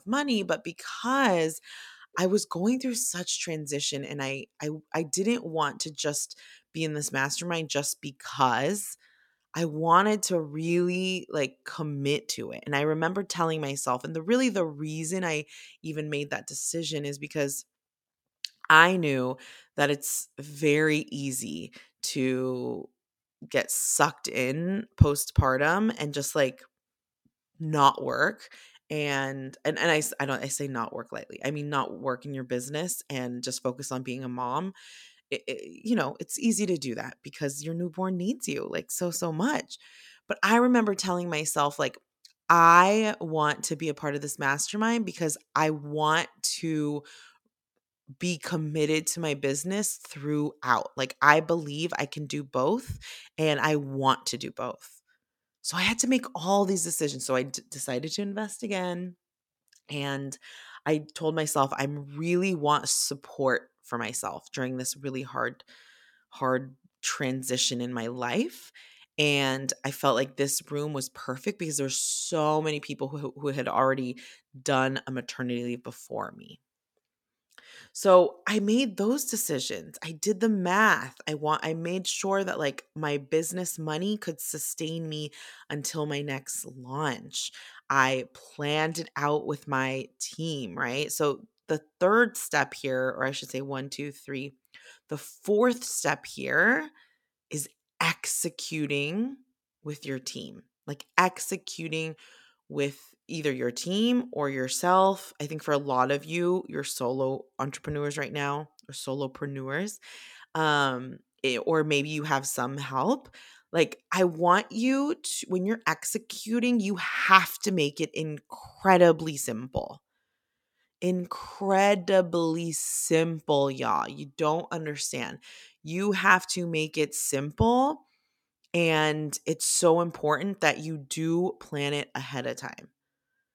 money but because i was going through such transition and i i i didn't want to just be in this mastermind just because I wanted to really like commit to it. And I remember telling myself, and the really the reason I even made that decision is because I knew that it's very easy to get sucked in postpartum and just like not work. And and, and I, I don't I say not work lightly. I mean not work in your business and just focus on being a mom. It, it, you know it's easy to do that because your newborn needs you like so so much but i remember telling myself like i want to be a part of this mastermind because i want to be committed to my business throughout like i believe i can do both and i want to do both so i had to make all these decisions so i d- decided to invest again and i told myself i really want support for myself during this really hard hard transition in my life and i felt like this room was perfect because there's so many people who, who had already done a maternity leave before me so i made those decisions i did the math i want i made sure that like my business money could sustain me until my next launch I planned it out with my team, right? So the third step here, or I should say one, two, three, the fourth step here is executing with your team. Like executing with either your team or yourself. I think for a lot of you, you're solo entrepreneurs right now, or solopreneurs, um, or maybe you have some help. Like, I want you to, when you're executing, you have to make it incredibly simple. Incredibly simple, y'all. You don't understand. You have to make it simple. And it's so important that you do plan it ahead of time.